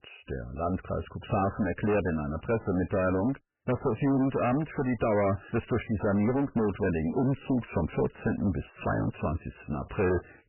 Der Landkreis Cuxhaven erklärt in einer Pressemitteilung, dass das Jugendamt für die Dauer des durch die Sanierung notwendigen Umzugs vom 14. bis 22. April